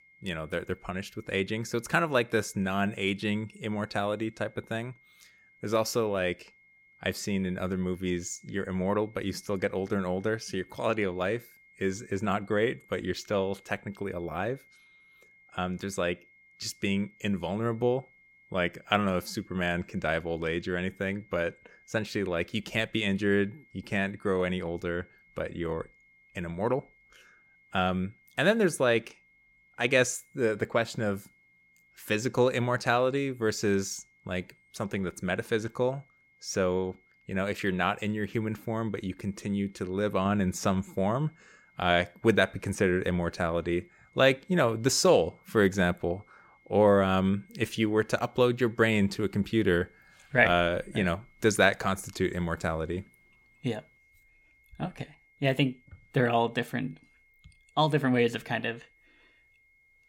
you know they're they're punished with aging so it's kind of like this non aging immortality type of thing there's also like i've seen in other movies you're immortal but you still get older and older so your quality of life is is not great but you're still technically alive um, there's like just being invulnerable like i don't know if superman can die of old age or anything but essentially like you can't be injured you can't grow any older but you're an immortal um, and then there's like i guess the, the question of physical immortality versus like something that's metaphysical so you know, if you're not in your human form, but you continue to live on in some form, uh, would that be considered immortality? Like you know, the soul, for example, or um, if you were to upload your brain to a computer, right. Uh, right? You know, does that constitute immortality? Yeah. Okay. Yeah, I think they're all different, all different ways of kind of